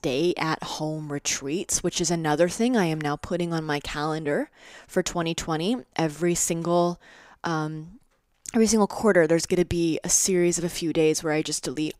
at home retreats, which is another thing I am now putting on my calendar for 2020. Every single um, every single quarter, there's going to be a series of a few days where I just delete